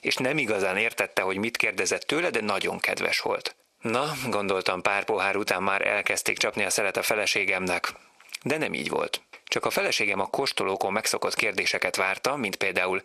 és nem igazán értette, hogy mit kérdezett tőle, de nagyon kedves volt. Na, gondoltam, pár pohár után már elkezdték csapni a szelet a feleségemnek, de nem így volt. Csak a feleségem a kostolókon megszokott kérdéseket várta, mint például,